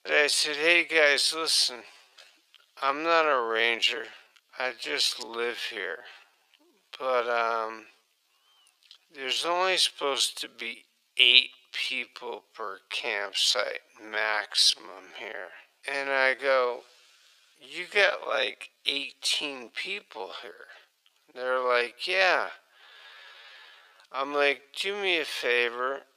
I said, Hey guys, listen. I'm not a ranger. I just live here. But um, there's only supposed to be eight people per campsite maximum here. And I go, You got like 18 people here. And they're like, Yeah. I'm like, Do me a favor.